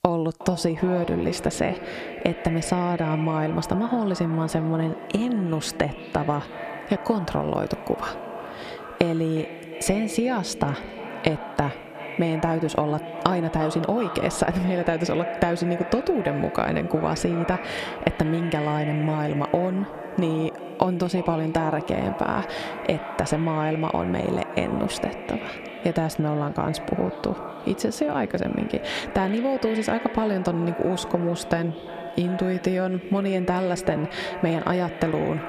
ollut tosi hyödyllistä se, että me saadaan maailmasta mahdollisimman semmoinen ennustettava ja kontrolloitu kuva. Eli sen sijasta, että meidän täytyisi olla aina täysin oikeassa, että meillä täytyisi olla täysin niinku totuudenmukainen kuva siitä, että minkälainen maailma on, niin on tosi paljon tärkeämpää, että se maailma on meille ennustettava. Ja tästä me ollaan kanssa puhuttu itse asiassa jo aikaisemminkin. Tämä nivoutuu siis aika paljon tuonne niinku uskomusten, monien tällaisten meidän ajatteluun